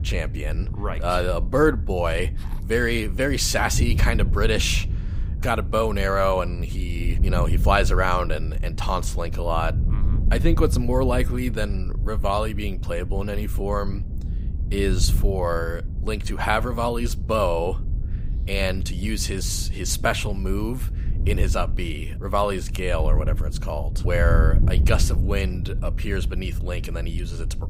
champion, right? Uh, a bird boy, very very sassy, kind of British. Got a bow and arrow, and he you know he flies around and and taunts Link a lot. Mm-hmm. I think what's more likely than Rivali being playable in any form is for Link to have Rivali's bow. And to use his, his special move in his up B. Rivali's Gale or whatever it's called, where a gust of wind appears beneath Link and then he uses it to